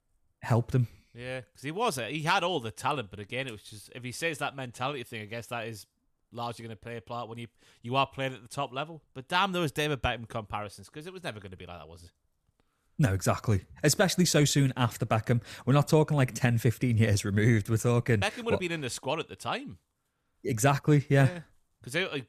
helped him yeah because he was he had all the talent but again it was just if he says that mentality thing i guess that is largely going to play a part when you you are playing at the top level but damn those david beckham comparisons because it was never going to be like that was it? no exactly especially so soon after beckham we're not talking like 10 15 years removed we're talking beckham would what? have been in the squad at the time exactly yeah because yeah.